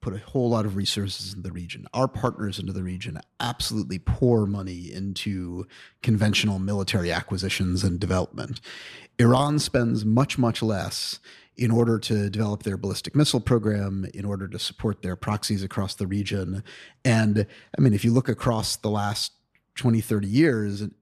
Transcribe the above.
put a whole lot of resources in the region. our partners into the region absolutely pour money into conventional military acquisitions and development. Iran spends much, much less in order to develop their ballistic missile program, in order to support their proxies across the region. And I mean, if you look across the last 20, 30 years,